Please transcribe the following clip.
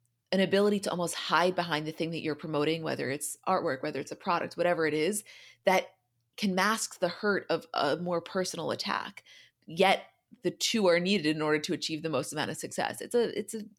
an ability to almost hide behind the thing that you're promoting, whether it's artwork, whether it's a product, whatever it is, that can mask the hurt of a more personal attack yet the two are needed in order to achieve the most amount of success it's a it's a